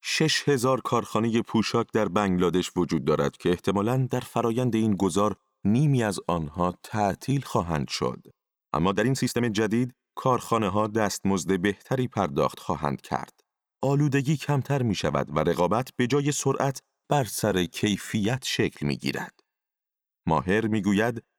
شش هزار کارخانه پوشاک در بنگلادش وجود دارد که احتمالاً در فرایند این گذار نیمی از آنها تعطیل خواهند شد. اما در این سیستم جدید کارخانه ها دست مزده بهتری پرداخت خواهند کرد. آلودگی کمتر می شود و رقابت به جای سرعت بر سر کیفیت شکل می گیرد. ماهر میگوید،